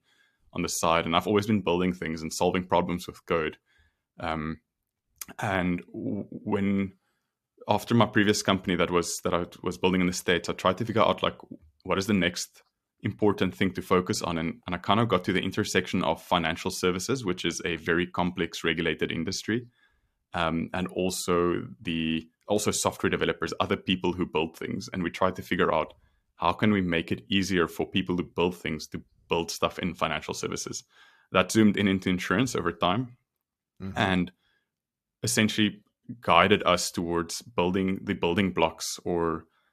on the side, and I've always been building things and solving problems with code. Um, and w- when after my previous company that was that I was building in the states, I tried to figure out like what is the next important thing to focus on, and, and I kind of got to the intersection of financial services, which is a very complex regulated industry. Um, and also the also software developers other people who build things and we tried to figure out how can we make it easier for people to build things to build stuff in financial services that zoomed in into insurance over time mm-hmm. and essentially guided us towards building the building blocks or